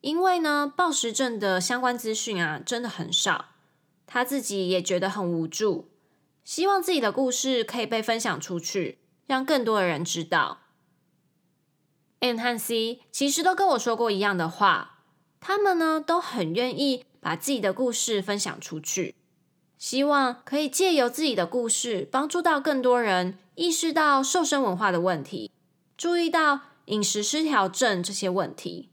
因为呢暴食症的相关资讯啊真的很少，他自己也觉得很无助，希望自己的故事可以被分享出去，让更多的人知道。N 和 C 其实都跟我说过一样的话，他们呢都很愿意。把自己的故事分享出去，希望可以借由自己的故事，帮助到更多人意识到瘦身文化的问题，注意到饮食失调症这些问题